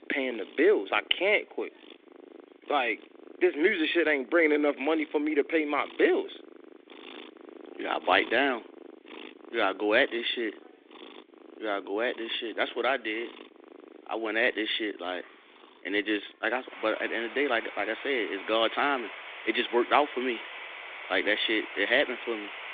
paying the bills. I can't quit. Like this music shit ain't bringing enough money for me to pay my bills. You gotta bite down. You gotta go at this shit. I go at this shit. That's what I did. I went at this shit like, and it just like I. But at the end of the day, like like I said, it's God timing. It just worked out for me. Like that shit, it happened for me.